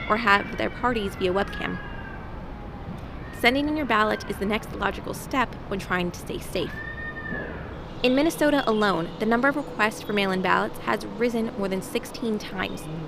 or have their parties via webcam. Sending in your ballot is the next logical step when trying to stay safe. In Minnesota alone, the number of requests for mail in ballots has risen more than 16 times